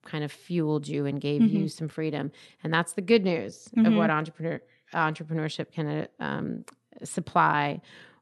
Kind of fueled you and gave mm-hmm. you some freedom, and that's the good news mm-hmm. of what entrepreneur entrepreneurship can um, supply